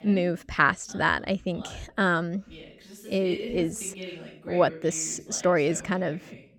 move past that, I think, um, is what this story is kind of